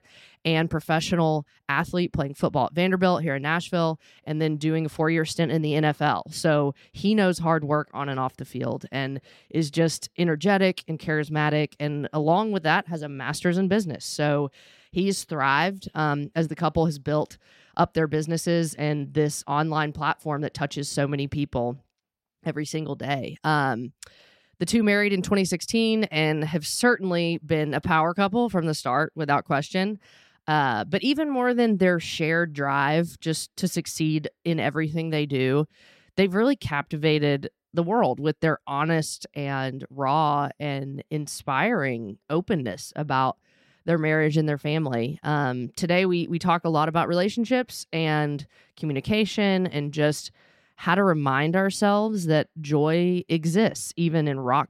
and professional athlete playing football at vanderbilt here in nashville and then doing a four-year stint in the nfl so he knows hard work on and off the field and is just energetic and charismatic and along with that has a master's in business so he's thrived um, as the couple has built up their businesses and this online platform that touches so many people every single day um, the two married in 2016 and have certainly been a power couple from the start without question uh, but even more than their shared drive just to succeed in everything they do they've really captivated the world with their honest and raw and inspiring openness about their marriage and their family. Um, today, we, we talk a lot about relationships and communication and just how to remind ourselves that joy exists, even in rock